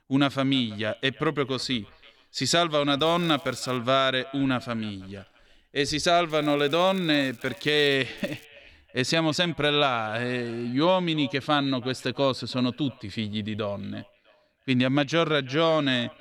una famiglia. È proprio così. Si salva una donna per salvare una famiglia e si salvano le donne perché e siamo sempre là. E gli uomini che fanno queste cose sono tutti figli di donne. Quindi, a maggior ragione